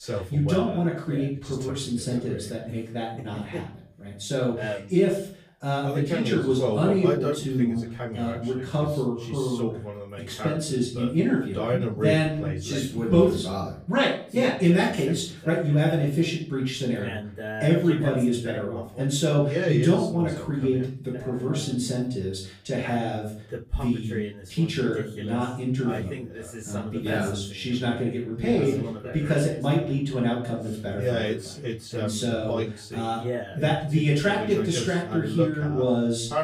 you don't want to create perverse incentives that make that not happen, right? So if uh the teacher was unable to uh recover her expenses in interviewing, then she just wouldn't both, even bother, right? Yeah, in that case, right, you have an efficient breach scenario. Everybody is better off, and so you don't want to create the perverse incentives to have the teacher not interview uh, because yeah. she's not going to get repaid because it might lead to an outcome that's better for everybody. And so uh, that the attractive distractor here was